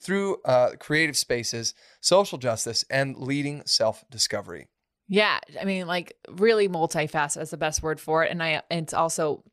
through uh, creative spaces social justice and leading self-discovery yeah i mean like really multifaceted is the best word for it and i it's also